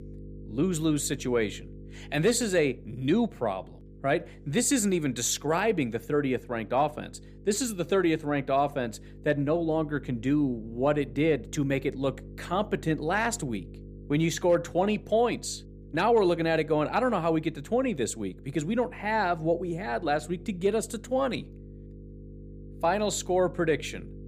Lose-lose situation. And this is a new problem. Right? This isn't even describing the 30th ranked offense. This is the 30th ranked offense that no longer can do what it did to make it look competent last week when you scored 20 points. Now we're looking at it going, I don't know how we get to 20 this week because we don't have what we had last week to get us to 20. Final score prediction